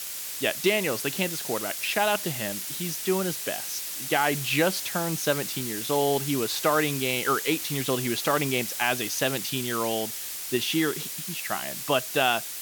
yeah, Daniels, the Kansas quarterback. Shout out to him. He's doing his best. The guy just turned 17 years old. He was starting game or 18 years old. He was starting games as a 17 year old this year. He, he's trying, but uh